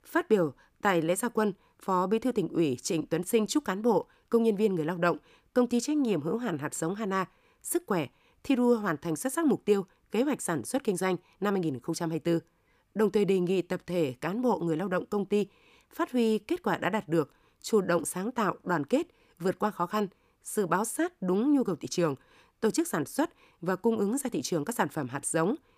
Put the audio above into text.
Phát biểu tại lễ gia quân, Phó Bí thư tỉnh ủy Trịnh Tuấn Sinh chúc cán bộ, công nhân viên người lao động công ty trách nhiệm hữu hạn hạt giống Hana sức khỏe, thi đua hoàn thành xuất sắc mục tiêu kế hoạch sản xuất kinh doanh năm 2024 đồng thời đề nghị tập thể cán bộ người lao động công ty phát huy kết quả đã đạt được, chủ động sáng tạo, đoàn kết, vượt qua khó khăn, sự báo sát đúng nhu cầu thị trường, tổ chức sản xuất và cung ứng ra thị trường các sản phẩm hạt giống,